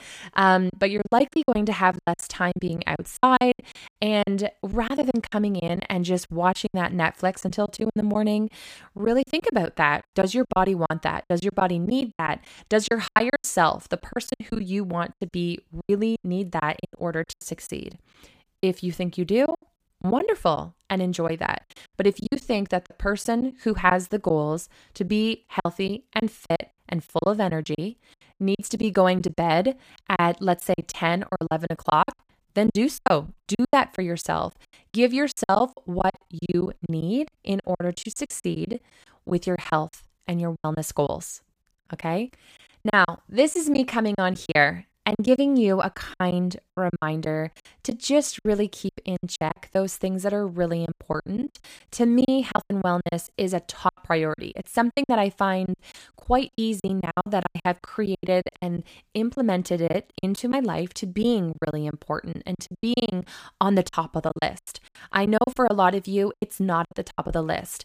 but you're likely going to have less time being outside. And rather than coming in and just watching that Netflix until two in the morning, really think about that. Does your body want that? Does your body need that? Does your higher self, the person who you want to be, really need that in order to succeed? If you think you do, wonderful and enjoy that. But if you think that the person who has the goals to be healthy and fit and full of energy, Needs to be going to bed at, let's say, 10 or 11 o'clock, then do so. Do that for yourself. Give yourself what you need in order to succeed with your health and your wellness goals. Okay? Now, this is me coming on here. And giving you a kind reminder to just really keep in check those things that are really important. To me, health and wellness is a top priority. It's something that I find quite easy now that I have created and implemented it into my life to being really important and to being on the top of the list. I know for a lot of you, it's not at the top of the list.